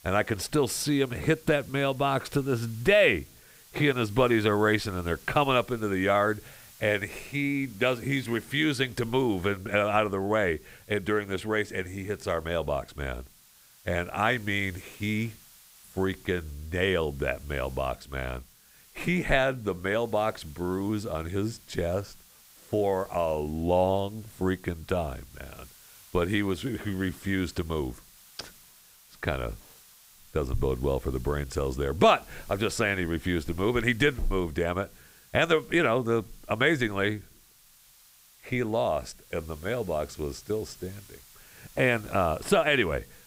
and i can still see him hit that mailbox to this day he and his buddies are racing and they're coming up into the yard and he does he's refusing to move and, and out of the way and during this race and he hits our mailbox man and i mean he freaking nailed that mailbox man he had the mailbox bruise on his chest for a long freaking time man but he was he refused to move it's kind of doesn't bode well for the brain cells there but i'm just saying he refused to move and he didn't move damn it and the, you know the amazingly he lost and the mailbox was still standing, and uh, so anyway